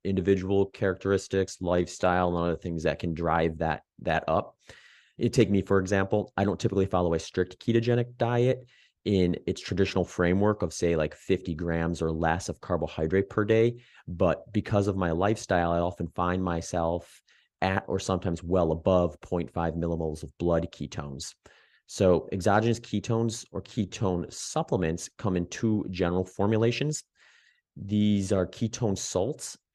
individual characteristics, lifestyle, and other things that can drive that that up, it take me for example. I don't typically follow a strict ketogenic diet in its traditional framework of say like 50 grams or less of carbohydrate per day but because of my lifestyle i often find myself at or sometimes well above 0.5 millimoles of blood ketones so exogenous ketones or ketone supplements come in two general formulations these are ketone salts